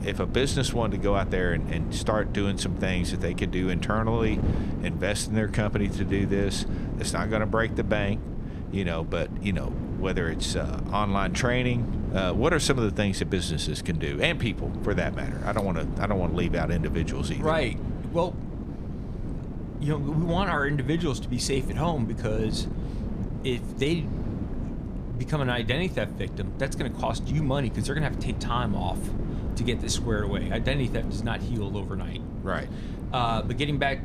if a business wanted to go out there and, and start doing some things that they could do internally, invest in their company to do this, it's not going to break the bank, you know. But, you know, whether it's uh, online training, uh, what are some of the things that businesses can do and people for that matter? I don't want to leave out individuals either. Right. Well, you know, we want our individuals to be safe at home because if they become an identity theft victim, that's going to cost you money because they're going to have to take time off. To get this squared away, identity theft does not heal overnight. Right. Uh, but getting back